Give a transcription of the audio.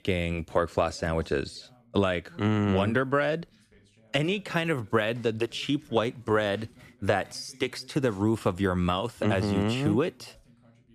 pork floss sandwiches. Like mm. Wonder Bread, any kind of bread that the cheap white bread that sticks to the roof of your mouth mm-hmm. as you chew it.